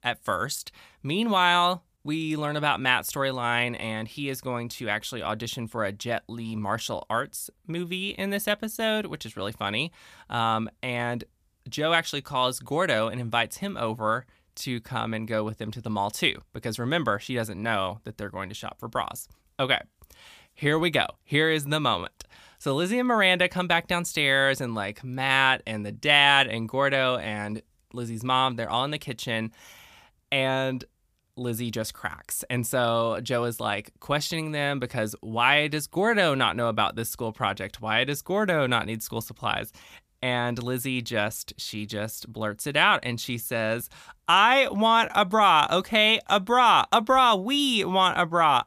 at first. Meanwhile, we learn about Matt's storyline, and he is going to actually audition for a Jet Li martial arts movie in this episode, which is really funny. Um, and Joe actually calls Gordo and invites him over to come and go with them to the mall, too. Because remember, she doesn't know that they're going to shop for bras. Okay, here we go. Here is the moment. So, Lizzie and Miranda come back downstairs, and like Matt and the dad, and Gordo and Lizzie's mom, they're all in the kitchen, and Lizzie just cracks. And so, Joe is like questioning them because why does Gordo not know about this school project? Why does Gordo not need school supplies? And Lizzie just she just blurts it out and she says, I want a bra. okay a bra, a bra. We want a bra.